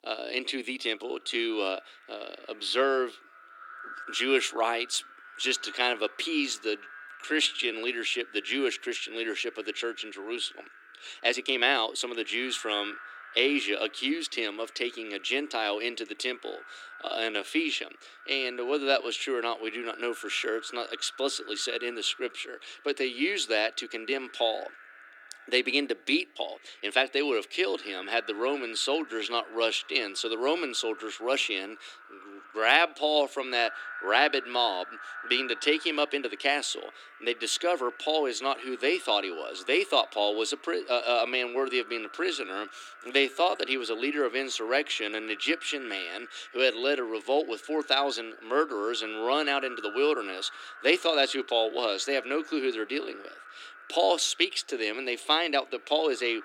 uh, into the temple to uh, uh, observe Jewish rites, just to kind of appease the Christian leadership, the Jewish Christian leadership of the church in Jerusalem. As he came out, some of the Jews from asia accused him of taking a gentile into the temple an uh, ephesian and whether that was true or not we do not know for sure it's not explicitly said in the scripture but they used that to condemn paul they begin to beat paul in fact they would have killed him had the roman soldiers not rushed in so the roman soldiers rush in grab paul from that rabid mob begin to take him up into the castle and they discover paul is not who they thought he was they thought paul was a, pri- a, a man worthy of being a prisoner they thought that he was a leader of insurrection an egyptian man who had led a revolt with 4,000 murderers and run out into the wilderness they thought that's who paul was they have no clue who they're dealing with Paul speaks to them and they find out that Paul is a